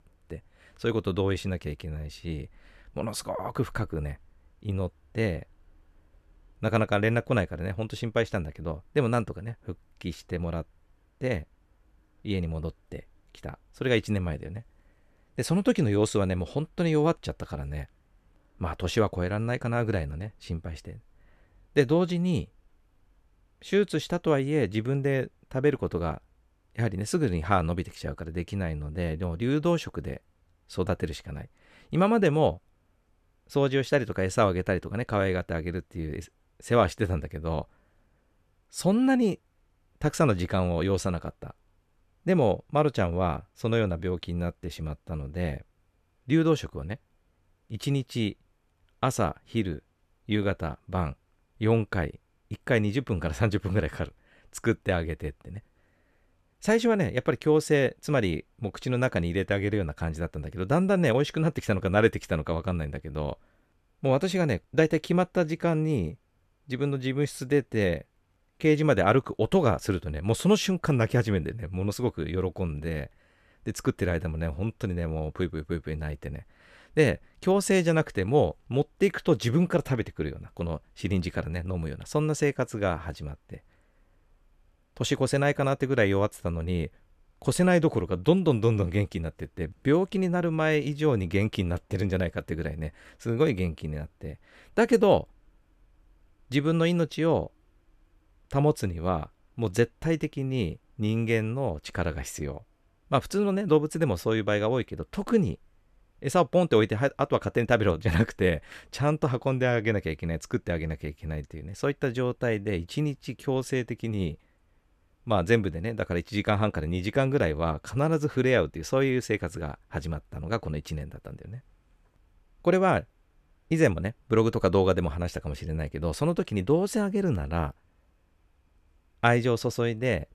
って、そういうことを同意しなきゃいけないし、ものすごーく深くね、祈って、なかなか連絡来ないからね、ほんと心配したんだけど、でもなんとかね、復帰してもらって、家に戻ってきた。それが1年前だよね。で、その時の様子はね、もう本当に弱っちゃったからね、まあ年は越えらんないかな、ぐらいのね、心配して。で、同時に、手術したとはいえ、自分で食べることが、やはりね、すぐに歯伸びてきちゃうからできないので、でも流動食で育てるしかない。今までも、掃除をしたりとか、餌をあげたりとかね、可愛がってあげるっていう世話してたんだけど、そんなにたくさんの時間を要さなかった。でも、まろちゃんはそのような病気になってしまったので、流動食をね、一日、朝、昼、夕方、晩、4回、1回分分かかかららいる。作ってあげてってね最初はねやっぱり矯正つまりもう口の中に入れてあげるような感じだったんだけどだんだんね美味しくなってきたのか慣れてきたのかわかんないんだけどもう私がねだいたい決まった時間に自分の事務室出てケージまで歩く音がするとねもうその瞬間泣き始めるんねものすごく喜んで,で作ってる間もね本当にねもうプイプイプイプイ泣いてねで、強制じゃなくても、持っていくと自分から食べてくるような、このシリンジからね、飲むような、そんな生活が始まって。年越せないかなってぐらい弱ってたのに、越せないどころかどんどんどんどん元気になってって、病気になる前以上に元気になってるんじゃないかってぐらいね、すごい元気になって。だけど、自分の命を保つには、もう絶対的に人間の力が必要。まあ、普通のね、動物でもそういう場合が多いけど、特に、餌をポンって置いては、あとは勝手に食べろじゃなくて、ちゃんと運んであげなきゃいけない、作ってあげなきゃいけないっていうね、そういった状態で、一日強制的に、まあ全部でね、だから1時間半から2時間ぐらいは必ず触れ合うっていう、そういう生活が始まったのがこの1年だったんだよね。これは、以前もね、ブログとか動画でも話したかもしれないけど、その時にどうせあげるなら、愛情を注いで